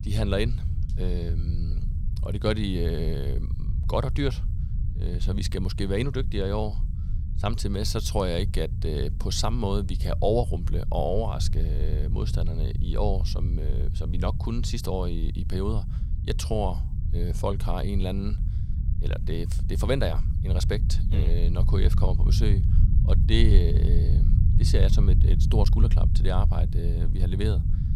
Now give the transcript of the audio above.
de handler ind uh, Og det gør de uh, godt og dyrt uh, Så vi skal måske være endnu dygtigere i år Samtidig med så tror jeg ikke, at øh, på samme måde vi kan overrumple og overraske øh, modstanderne i år, som, øh, som vi nok kunne sidste år i, i perioder. Jeg tror øh, folk har en eller anden, eller det det forventer jeg en respekt, mm. øh, når KF kommer på besøg, og det, øh, det ser jeg som et et stort skulderklap til det arbejde øh, vi har leveret.